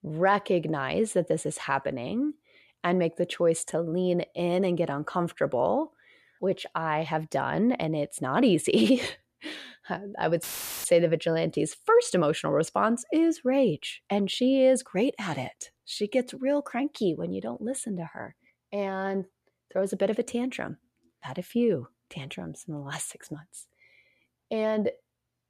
recognize that this is happening and make the choice to lean in and get uncomfortable. Which I have done, and it's not easy. I would say the vigilante's first emotional response is rage. And she is great at it. She gets real cranky when you don't listen to her and throws a bit of a tantrum. Had a few tantrums in the last six months. And